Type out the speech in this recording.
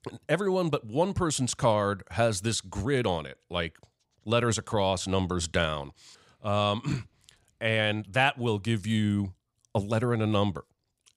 And everyone but one person's card has this grid on it, like letters across, numbers down. Um, and that will give you a letter and a number.